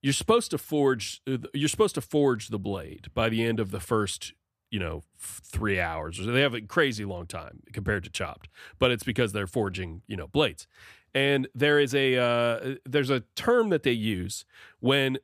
you're supposed to forge you're supposed to forge the blade by the end of the first you know three hours or they have a crazy long time compared to chopped but it's because they're forging you know blades and there is a uh, there's a term that they use when